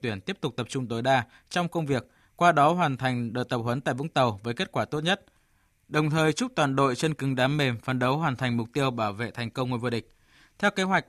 tuyển tiếp tục tập trung tối đa trong công việc, qua đó hoàn thành đợt tập huấn tại Vũng Tàu với kết quả tốt nhất. Đồng thời chúc toàn đội chân cứng đá mềm phấn đấu hoàn thành mục tiêu bảo vệ thành công ngôi vô địch. Theo kế hoạch,